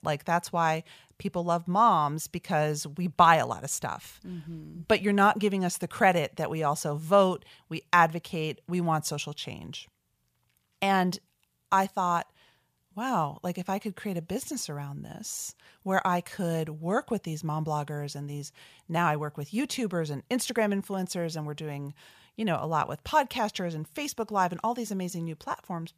Like, that's why people love moms because we buy a lot of stuff. Mm-hmm. But you're not giving us the credit that we also vote, we advocate, we want social change. And I thought, wow, like, if I could create a business around this where I could work with these mom bloggers and these now I work with YouTubers and Instagram influencers, and we're doing you know a lot with podcasters and facebook live and all these amazing new platforms